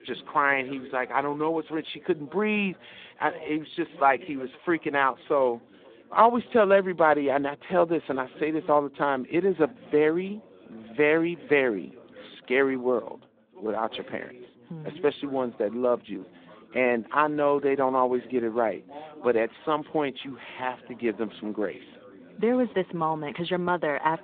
just crying. He was like, I don't know what's wrong. she couldn't breathe. I, it was just like he was freaking out. So I always tell everybody, and I tell this and I say this all the time it is a very, very, very scary world without your parents, hmm. especially ones that loved you and i know they don't always get it right but at some point you have to give them some grace there was this moment because your mother